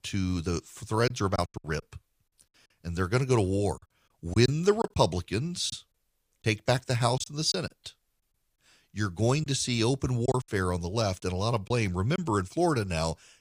to, the threads are about to rip, and they're going to go to war. When the Republicans take back the House and the Senate you're going to see open warfare on the left and a lot of blame remember in florida now